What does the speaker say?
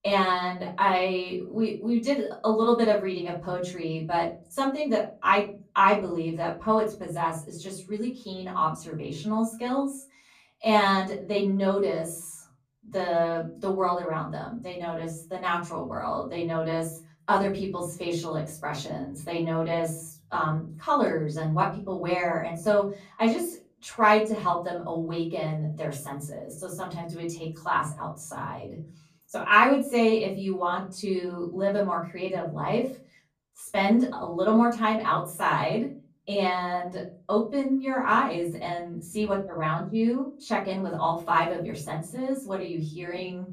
and i we we did a little bit of reading of poetry, but something that i I believe that poets possess is just really keen observational skills. And they notice the the world around them. They notice the natural world. They notice other people's facial expressions. They notice um, colors and what people wear. And so I just tried to help them awaken their senses. So sometimes we would take class outside. So, I would say if you want to live a more creative life, spend a little more time outside and open your eyes and see what's around you. Check in with all five of your senses. What are you hearing,